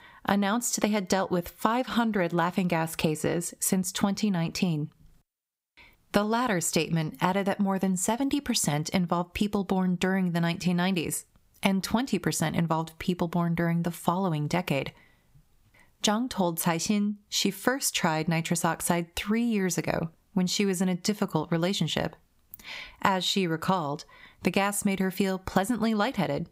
announced they had dealt with 500 laughing gas cases since 2019. The latter statement added that more than 70% involved people born during the 1990s, and 20% involved people born during the following decade. Zhang told Tsai xin she first tried nitrous oxide three years ago. When she was in a difficult relationship. As she recalled, the gas made her feel pleasantly lightheaded,